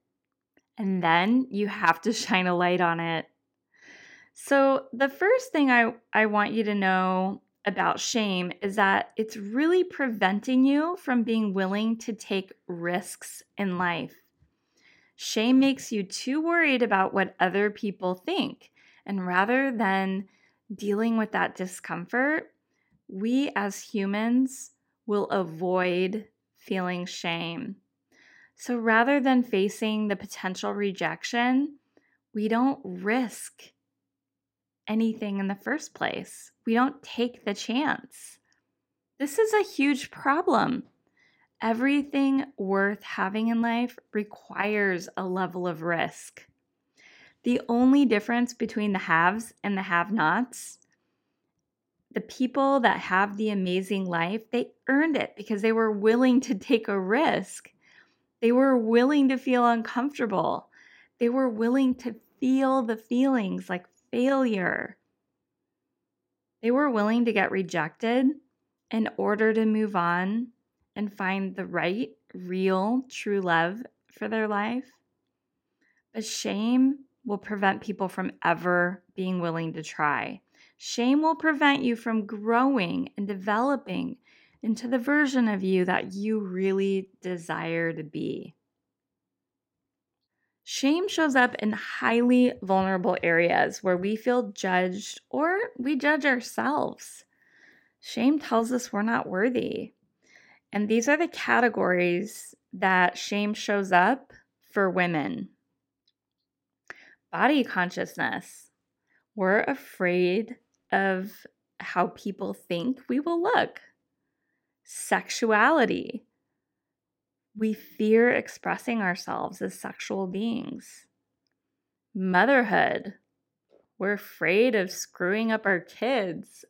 And then you have to shine a light on it. So, the first thing I, I want you to know about shame is that it's really preventing you from being willing to take risks in life. Shame makes you too worried about what other people think. And rather than dealing with that discomfort, we as humans will avoid feeling shame. So rather than facing the potential rejection, we don't risk anything in the first place. We don't take the chance. This is a huge problem. Everything worth having in life requires a level of risk. The only difference between the haves and the have nots. The people that have the amazing life, they earned it because they were willing to take a risk. They were willing to feel uncomfortable. They were willing to feel the feelings like failure. They were willing to get rejected in order to move on and find the right, real, true love for their life. But shame will prevent people from ever being willing to try. Shame will prevent you from growing and developing into the version of you that you really desire to be. Shame shows up in highly vulnerable areas where we feel judged or we judge ourselves. Shame tells us we're not worthy. And these are the categories that shame shows up for women body consciousness. We're afraid. Of how people think we will look. Sexuality. We fear expressing ourselves as sexual beings. Motherhood. We're afraid of screwing up our kids